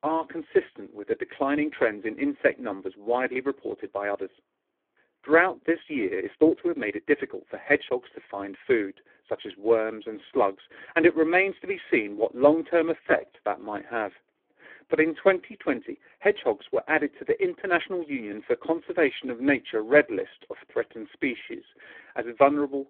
are consistent with the declining trends in insect numbers widely reported by others. Drought this year is thought to have made it difficult for hedgehogs to find food, such as worms and slugs, and it remains to be seen what long term effect that might have. But in 2020, hedgehogs were added to the International Union for Conservation of Nature Red List of Threatened Species as Vulnerable